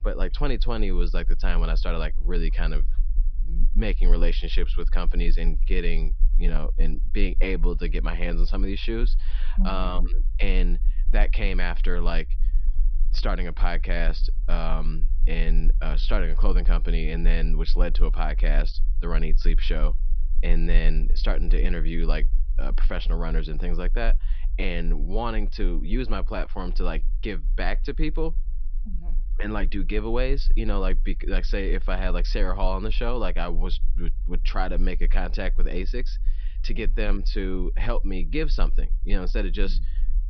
but like 2020 was like the time when i started like really kind of making relationships with companies and getting you know and being able to get my hands on some of these shoes mm-hmm. um, and that came after like starting a podcast um, and uh, starting a clothing company and then which led to a podcast the run eat sleep show and then starting to interview like uh, professional runners and things like that and wanting to use my platform to like give back to people, mm-hmm. and like do giveaways, you know, like be, like say if I had like Sarah Hall on the show, like I was would, would try to make a contact with Asics to get mm-hmm. them to help me give something, you know, instead of just